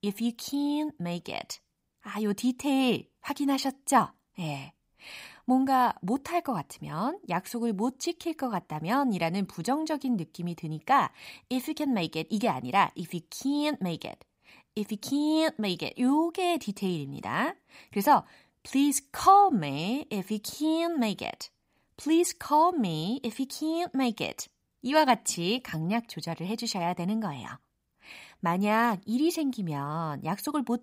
If you can't make it. 아요 디테일 확인하셨죠? 예. 뭔가 못할것 같으면 약속을 못 지킬 것 같다면이라는 부정적인 느낌이 드니까 if you can make it 이게 아니라 if you can't make it. If you can't make it. 요게 디테일입니다. 그래서 Please call me if you can't make it. Please call me if you can't make it. 이와 같이 강약 조절을 해주셔야 되는 거예요. 만약 일이 생기면 약속을 못